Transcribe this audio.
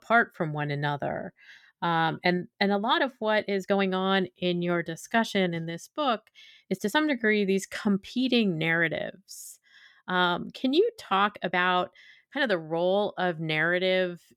from one another. Um, and and a lot of what is going on in your discussion in this book is to some degree these competing narratives. Um, can you talk about kind of the role of narrative